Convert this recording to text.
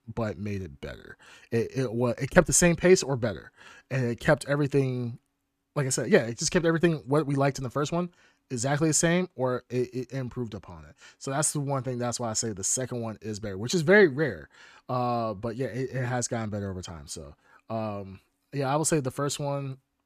but made it better. It, it it kept the same pace or better, and it kept everything. Like I said, yeah, it just kept everything what we liked in the first one. Exactly the same or it, it improved upon it. So that's the one thing that's why I say the second one is better, which is very rare. Uh, but yeah, it, it has gotten better over time. So um, yeah, I will say the first one,